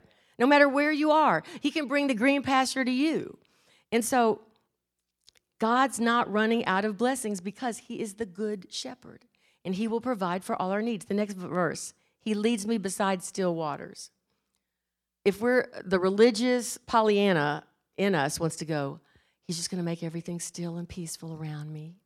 no matter where you are, He can bring the green pasture to you. And so, God's not running out of blessings because He is the good shepherd. And he will provide for all our needs. The next verse, he leads me beside still waters. If we're the religious Pollyanna in us wants to go, he's just gonna make everything still and peaceful around me.